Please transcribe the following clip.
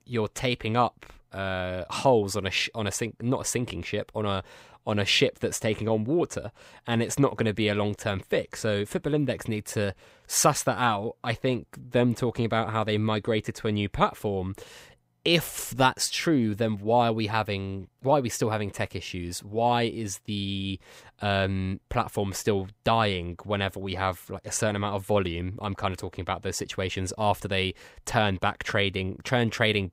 you're taping up uh holes on a sh- on a sink not a sinking ship on a on a ship that's taking on water and it's not going to be a long-term fix so football index need to suss that out i think them talking about how they migrated to a new platform if that's true then why are we having why are we still having tech issues why is the um platform still dying whenever we have like a certain amount of volume i'm kind of talking about those situations after they turn back trading turn trading